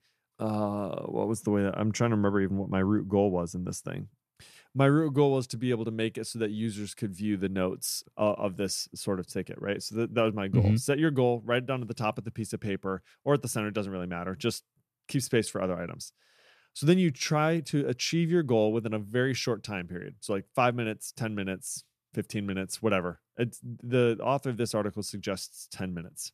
uh what was the way that I'm trying to remember even what my root goal was in this thing. My root goal was to be able to make it so that users could view the notes uh, of this sort of ticket, right? So th- that was my goal. Mm-hmm. Set your goal, write it down at the top of the piece of paper or at the center, it doesn't really matter. Just keep space for other items so then you try to achieve your goal within a very short time period so like five minutes ten minutes 15 minutes whatever it's, the author of this article suggests ten minutes